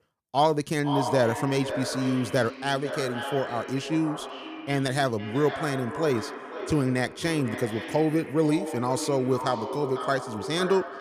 all the candidates that are from HBCUs that are advocating for our issues and that have a real plan in place to enact change because with COVID relief and also with how the COVID crisis was handled,